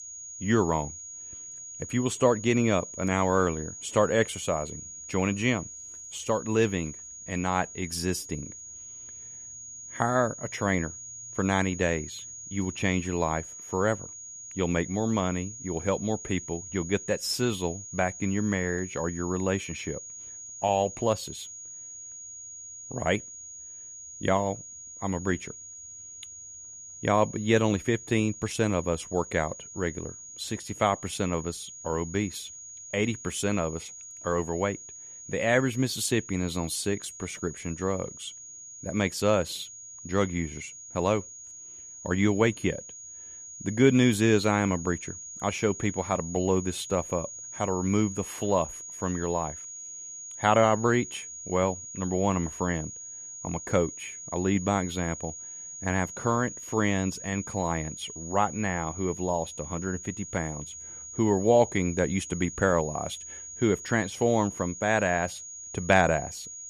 you're wrong. If you will start getting up an hour earlier, start exercising, join a gym, start living and not existing, hire a trainer for 90 days, you will change your life forever. You'll make more money, you'll help more people, you'll get that sizzle back in your marriage or your relationship. All pluses right? y'all, i'm a breacher. y'all, but yet only 15% of us work out regular. 65% of us are obese. 80% of us are overweight. the average mississippian is on six prescription drugs. that makes us drug users. hello? are you awake yet? the good news is i am a breacher. i show people how to blow this stuff up, how to remove the fluff from your life. how do i breach? Well, number one, I'm a friend, I'm a coach, I lead by example, and I have current friends and clients right now who have lost 150 pounds, who are walking that used to be paralyzed, who have transformed from badass to badass.